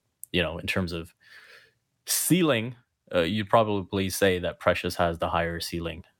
you know, in terms of ceiling, uh, you'd probably say that Precious has the higher ceiling